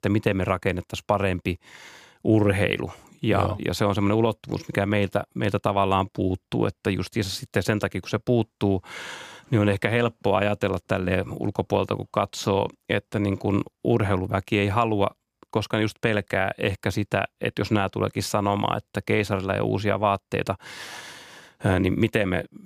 miten me rakennettaisiin parempi urheilu, ja, ja, se on semmoinen ulottuvuus, mikä meiltä, meiltä, tavallaan puuttuu, että just sitten sen takia, kun se puuttuu, niin on ehkä helppo ajatella tälle ulkopuolelta, kun katsoo, että niin kun urheiluväki ei halua, koska just pelkää ehkä sitä, että jos nämä tuleekin sanomaan, että keisarilla ei uusia vaatteita, niin miten me,